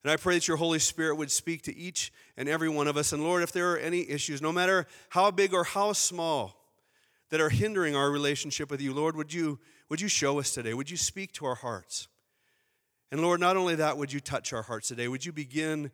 And I pray that your Holy Spirit would speak to each and every one of us. And Lord, if there are any issues, no matter how big or how small, that are hindering our relationship with you, Lord, would you, would you show us today? Would you speak to our hearts? And Lord, not only that, would you touch our hearts today? Would you begin